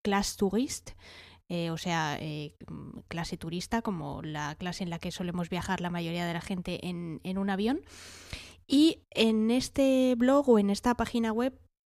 Class Tourist eh, o sea, eh, clase turista como la clase en la que solemos viajar la mayoría de la gente en, en un avión. Y en este blog o en esta página web